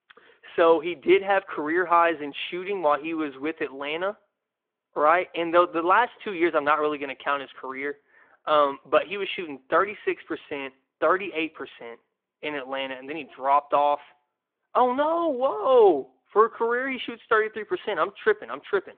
so he did have career highs in shooting while he was with atlanta right and though the last two years i'm not really going to count his career um, but he was shooting 36% 38% in atlanta and then he dropped off oh no whoa for a career he shoots 33% i'm tripping i'm